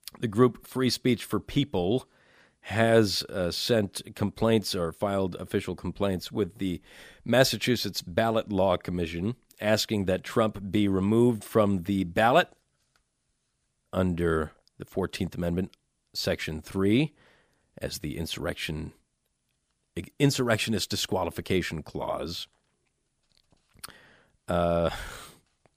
the group Free Speech for People has uh, sent complaints or filed official complaints with the Massachusetts Ballot Law Commission asking that Trump be removed from the ballot. Under the 14th Amendment, Section 3, as the insurrection, Insurrectionist Disqualification Clause. Uh,